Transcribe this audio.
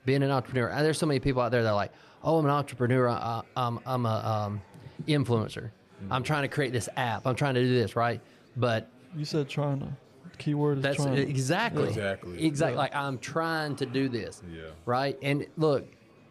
being an entrepreneur and there's so many people out there that are like oh i'm an entrepreneur I, i'm, I'm an um, influencer mm-hmm. i'm trying to create this app i'm trying to do this right but you said trying to the keyword is that's trying. Exactly, exactly exactly exactly like i'm trying to do this yeah right and look